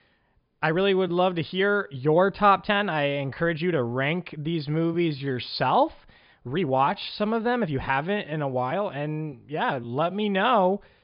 I really would love to hear your top 10. I encourage you to rank these movies yourself. Rewatch some of them if you haven't in a while. And yeah, let me know